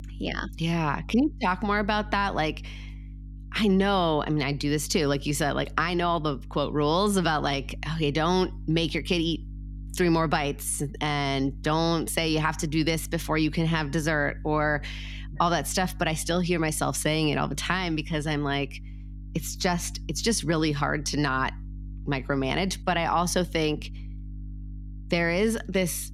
yeah yeah can you talk more about that like i know i mean i do this too like you said like i know all the quote rules about like okay don't make your kid eat three more bites and don't say you have to do this before you can have dessert or all that stuff but i still hear myself saying it all the time because i'm like it's just it's just really hard to not micromanage but i also think there is this